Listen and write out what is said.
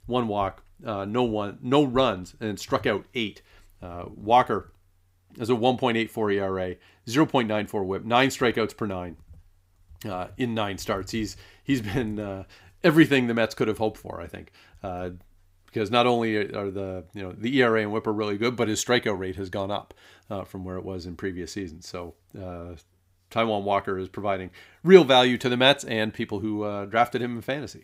one walk uh no one no runs and struck out eight uh walker has a 1.84 era 0.94 whip nine strikeouts per nine uh in nine starts he's he's been uh everything the mets could have hoped for i think uh because not only are the you know the era and whip are really good but his strikeout rate has gone up uh from where it was in previous seasons so uh Taiwan Walker is providing real value to the Mets and people who uh, drafted him in fantasy.